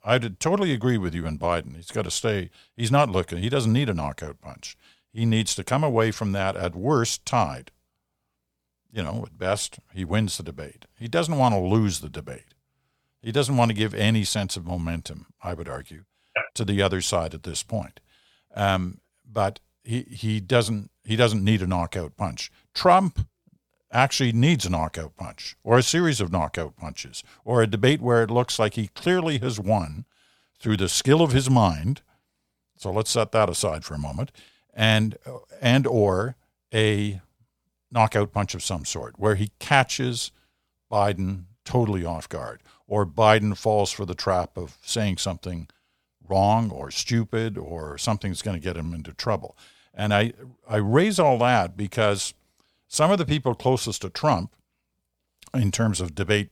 I'd totally agree with you in Biden. He's got to stay. He's not looking. He doesn't need a knockout punch. He needs to come away from that at worst tied. You know, at best, he wins the debate. He doesn't want to lose the debate. He doesn't want to give any sense of momentum, I would argue, to the other side at this point. Um, but he, he doesn't he doesn't need a knockout punch. Trump actually needs a knockout punch, or a series of knockout punches, or a debate where it looks like he clearly has won through the skill of his mind. So let's set that aside for a moment, and and or a knockout punch of some sort where he catches Biden totally off guard or Biden falls for the trap of saying something wrong or stupid or something's going to get him into trouble. And I I raise all that because some of the people closest to Trump in terms of debate